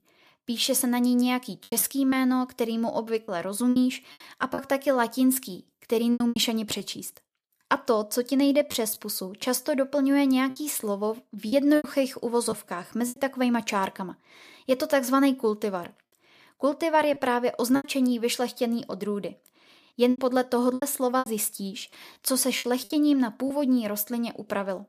píše se na ní nějaký český jméno, který mu obvykle rozumíš, a pak taky latinský, který neumíš ani přečíst. A to, co ti nejde přes pusu, často doplňuje nějaký slovo v jednoduchých uvozovkách mezi takovými čárkama. Je to takzvaný kultivar. Kultivar je právě označení vyšlechtěný od růdy. Jen podle tohodle slova zjistíš, co se šlechtěním na původní rostlině upravilo.